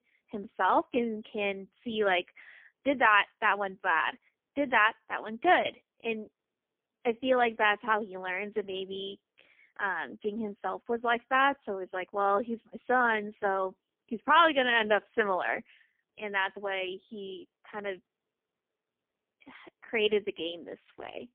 himself can can see like did that that went bad did that that went good and i feel like that's how he learns and maybe um jing himself was like that so he's like well he's my son so he's probably gonna end up similar and that's why he kind of created the game this way